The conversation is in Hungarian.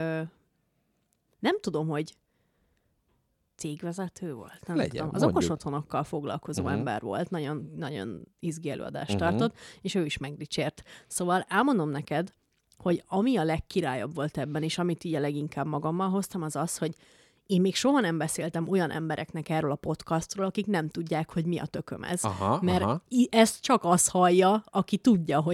nem tudom, hogy cégvezető volt, nem Legyen, tudom. az mondjuk. okos otthonokkal foglalkozó uh-huh. ember volt, nagyon-nagyon izgi előadást uh-huh. tartott, és ő is megdicsért. Szóval elmondom neked, hogy ami a legkirályabb volt ebben, és amit így a leginkább magammal hoztam, az az, hogy én még soha nem beszéltem olyan embereknek erről a podcastról, akik nem tudják, hogy mi a tököm ez. Uh-huh. Mert uh-huh. ezt csak az hallja, aki tudja,